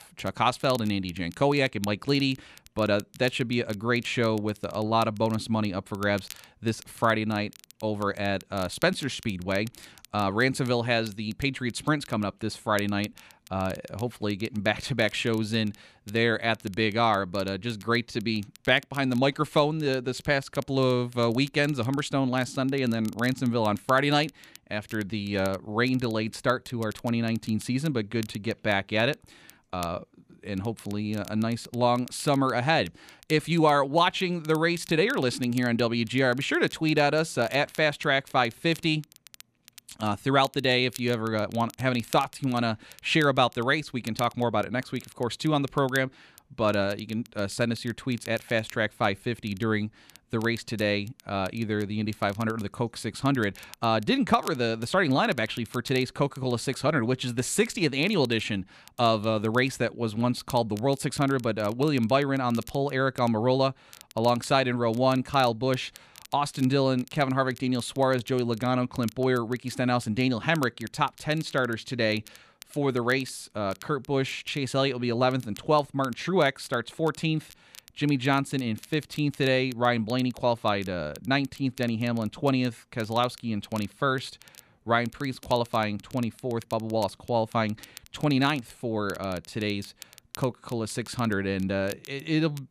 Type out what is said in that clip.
chuck Hosfeld and andy jankowiak and mike leedy. but uh, that should be a great show with a lot of bonus money up for grabs this friday night over at uh, spencer speedway. Uh, ransomville has the patriot sprints coming up this friday night. Uh, hopefully, getting back to back shows in there at the Big R. But uh, just great to be back behind the microphone the, this past couple of uh, weekends the Humberstone last Sunday and then Ransomville on Friday night after the uh, rain delayed start to our 2019 season. But good to get back at it uh, and hopefully a nice long summer ahead. If you are watching the race today or listening here on WGR, be sure to tweet at us uh, at Fast Track 550. Uh, throughout the day if you ever uh, want have any thoughts you want to share about the race we can talk more about it next week of course too on the program but uh, you can uh, send us your tweets at fast track 550 during the race today uh, either the indy 500 or the coke 600 uh, didn't cover the the starting lineup actually for today's coca-cola 600 which is the 60th annual edition of uh, the race that was once called the world 600 but uh, william byron on the pole eric almarola alongside in row one kyle busch Austin Dillon, Kevin Harvick, Daniel Suarez, Joey Logano, Clint Boyer, Ricky Stenhouse, and Daniel Hemrick, your top 10 starters today for the race. Uh, Kurt Busch, Chase Elliott will be 11th and 12th. Martin Truex starts 14th. Jimmy Johnson in 15th today. Ryan Blaney qualified uh, 19th. Denny Hamlin 20th. Kozlowski in 21st. Ryan Priest qualifying 24th. Bubba Wallace qualifying 29th for uh, today's Coca Cola 600. And uh, it, it'll